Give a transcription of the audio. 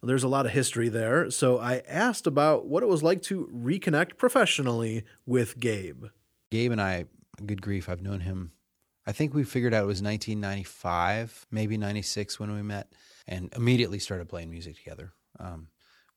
There's a lot of history there. So I asked about what it was like to reconnect professionally with Gabe. Gabe and I, good grief, I've known him. I think we figured out it was 1995, maybe 96 when we met and immediately started playing music together.